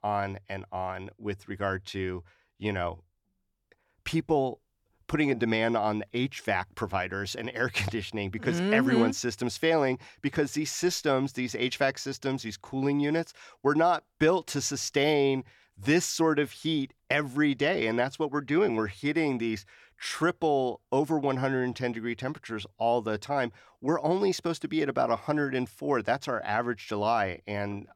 on and on with regard to you know people putting a demand on HVAC providers and air conditioning because mm-hmm. everyone's systems failing because these systems these HVAC systems these cooling units were not built to sustain this sort of heat every day and that's what we're doing we're hitting these Triple over 110 degree temperatures all the time. We're only supposed to be at about 104. That's our average July. And